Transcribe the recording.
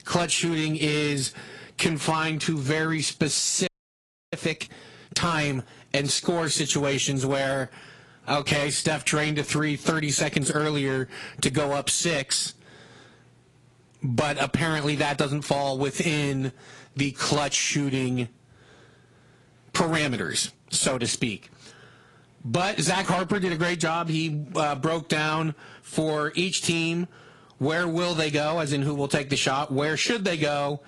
clutch shooting is confined to very specific time. And score situations where, okay, Steph drained a three 30 seconds earlier to go up six, but apparently that doesn't fall within the clutch shooting parameters, so to speak. But Zach Harper did a great job. He uh, broke down for each team where will they go, as in who will take the shot, where should they go,